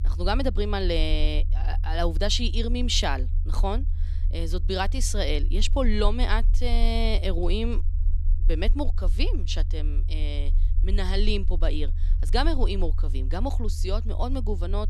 גם מדברים על, uh, על העובדה שהיא עיר ממשל, נכון? Uh, זאת בירת ישראל. יש פה לא מעט uh, אירועים... באמת מורכבים שאתם אה, מנהלים פה בעיר. אז גם אירועים מורכבים, גם אוכלוסיות מאוד